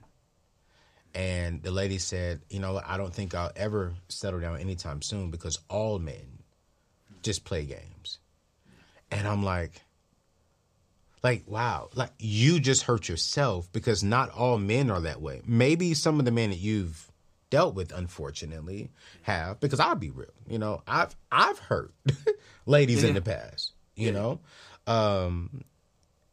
and the lady said you know i don't think i'll ever settle down anytime soon because all men just play games and i'm like like wow like you just hurt yourself because not all men are that way maybe some of the men that you've dealt with unfortunately have because i'll be real you know i've i've hurt ladies yeah. in the past you yeah. know um